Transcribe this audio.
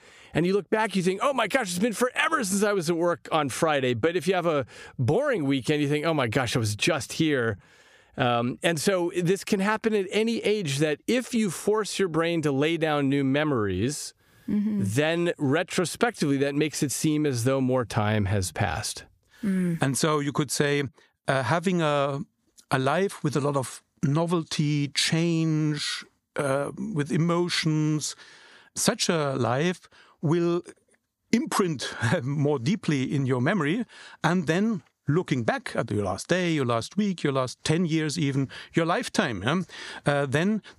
and you look back, you think, oh my gosh, it's been forever since I was at work on Friday. But if you have a boring weekend, you think, oh my gosh, I was just here. Um, and so this can happen at any age that if you force your brain to lay down new memories, Mm-hmm. then retrospectively that makes it seem as though more time has passed mm. and so you could say uh, having a a life with a lot of novelty change uh, with emotions such a life will imprint more deeply in your memory and then Looking back at your last day, your last week, your last 10 years, even your lifetime, yeah? uh, then